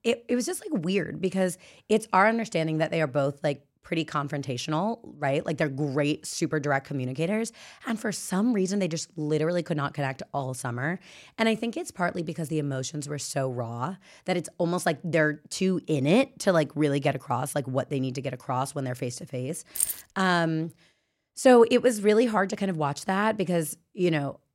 it, it was just like weird because it's our understanding that they are both like pretty confrontational, right? Like they're great super direct communicators, and for some reason they just literally could not connect all summer. And I think it's partly because the emotions were so raw that it's almost like they're too in it to like really get across like what they need to get across when they're face to face. Um so it was really hard to kind of watch that because, you know,